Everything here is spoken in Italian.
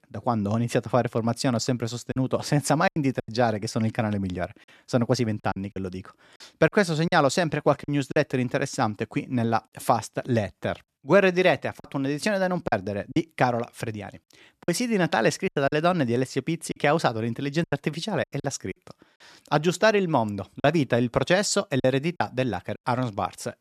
da quando ho iniziato a fare formazione ho sempre sostenuto senza mai inditreggiare che sono il canale migliore. Sono quasi vent'anni che lo dico. Per questo segnalo sempre qualche newsletter interessante qui nella Fast Letter. Guerre di Rete ha fatto un'edizione da non perdere di Carola Frediani. Poesia di Natale scritta dalle donne di Alessio Pizzi che ha usato l'intelligenza artificiale e l'ha scritto. Aggiustare il mondo, la vita, il processo e l'eredità dell'hacker Aaron Swartz.